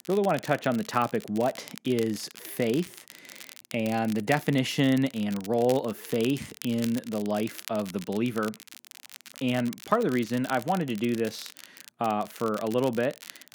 really want to touch on the topic what is faith and the definition and role of faith in the life of the believer and part of the reason i've wanted to do this uh, for a little bit